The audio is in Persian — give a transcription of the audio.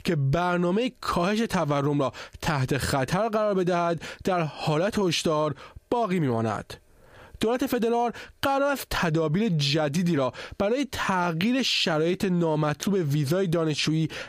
که برنامه کاهش تورم را تحت خطر قرار بدهد در حالت هشدار باقی میماند. دولت فدرال قرار است تدابیر جدیدی را برای تغییر شرایط نامطلوب ویزای دانشجویی